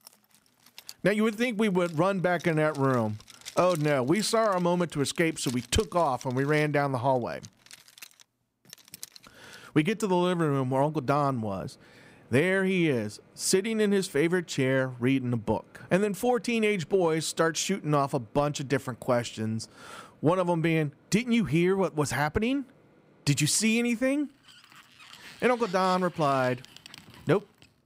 Now you would think we would run back in that room. Oh no, we saw our moment to escape, so we took off and we ran down the hallway. We get to the living room where Uncle Don was. There he is, sitting in his favorite chair, reading a book. And then four teenage boys start shooting off a bunch of different questions. One of them being, Didn't you hear what was happening? Did you see anything? And Uncle Don replied,